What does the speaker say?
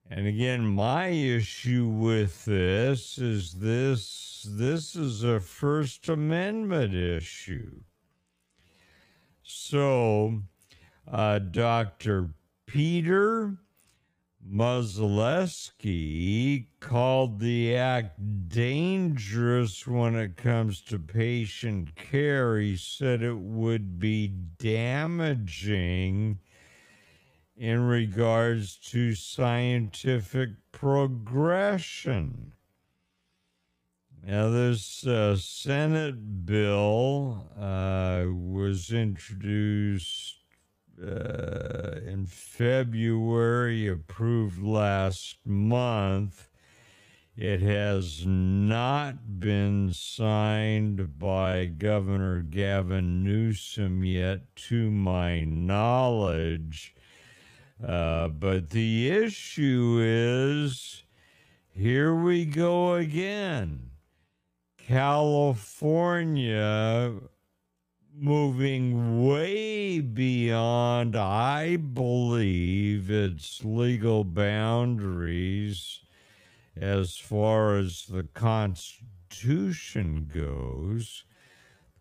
And again, my issue with this is this: this is a First Amendment issue. So, uh, Doctor Peter. Muzaleski called the act dangerous when it comes to patient care. He said it would be damaging in regards to scientific progression. Now, this uh, Senate bill uh, was introduced uh, in February, approved last month. It has not been signed by Governor Gavin Newsom yet, to my knowledge. Uh, but the issue is here we go again California. Moving way beyond, I believe, its legal boundaries as far as the Constitution goes.